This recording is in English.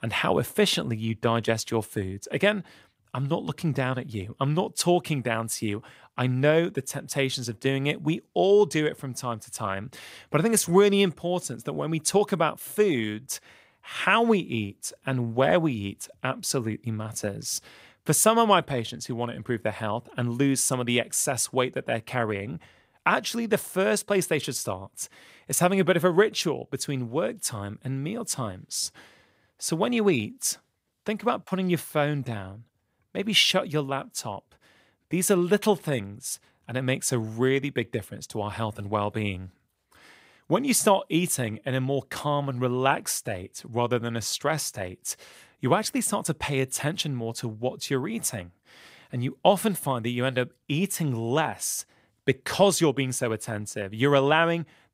and how efficiently you digest your foods. Again, I'm not looking down at you. I'm not talking down to you. I know the temptations of doing it. We all do it from time to time. But I think it's really important that when we talk about food, how we eat and where we eat absolutely matters. For some of my patients who want to improve their health and lose some of the excess weight that they're carrying, actually the first place they should start is having a bit of a ritual between work time and meal times. So when you eat, think about putting your phone down. Maybe shut your laptop. These are little things, and it makes a really big difference to our health and well being. When you start eating in a more calm and relaxed state rather than a stress state, you actually start to pay attention more to what you're eating. And you often find that you end up eating less. Because you're being so attentive, you're allowing